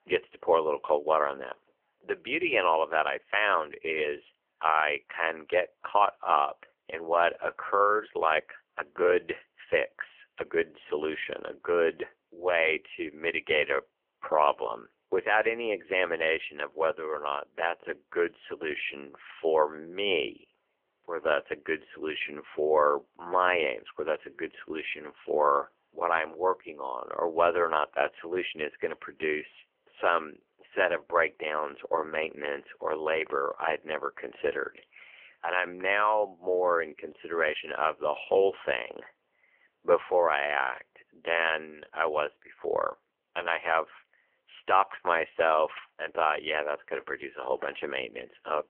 gets to pour a little cold water on that. The beauty in all of that I found is I can get caught up in what occurs like a good fix, a good solution, a good way to mitigate a problem without any examination of whether or not that's a good solution for me, where that's a good solution for my aims, where that's a good solution for. What I'm working on, or whether or not that solution is going to produce some set of breakdowns or maintenance or labor I had never considered. And I'm now more in consideration of the whole thing before I act than I was before. And I have stopped myself and thought, yeah, that's going to produce a whole bunch of maintenance.